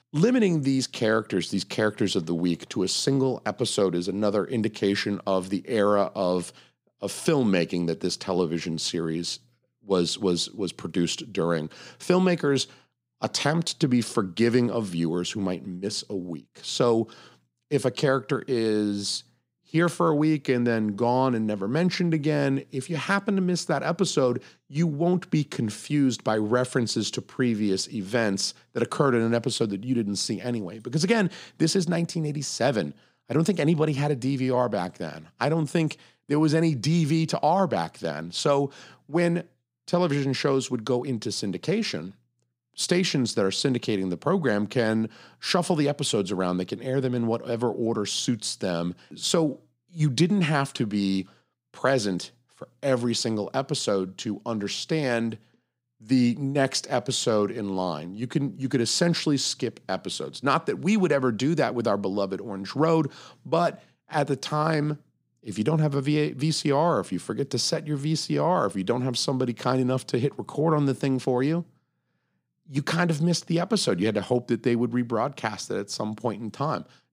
Limiting these characters, these characters of the week, to a single episode is another indication of the era of, of filmmaking that this television series. Was was was produced during filmmakers attempt to be forgiving of viewers who might miss a week. So, if a character is here for a week and then gone and never mentioned again, if you happen to miss that episode, you won't be confused by references to previous events that occurred in an episode that you didn't see anyway. Because again, this is nineteen eighty seven. I don't think anybody had a DVR back then. I don't think there was any DV to R back then. So when television shows would go into syndication stations that are syndicating the program can shuffle the episodes around they can air them in whatever order suits them so you didn't have to be present for every single episode to understand the next episode in line you can you could essentially skip episodes not that we would ever do that with our beloved orange road but at the time if you don't have a v- VCR, if you forget to set your VCR, or if you don't have somebody kind enough to hit record on the thing for you, you kind of missed the episode. You had to hope that they would rebroadcast it at some point in time.